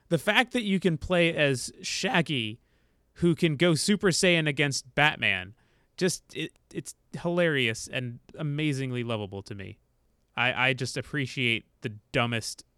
The fact that you can play as Shaggy, who can go Super Saiyan against Batman, just it, it's hilarious and amazingly lovable to me. I, I just appreciate the dumbest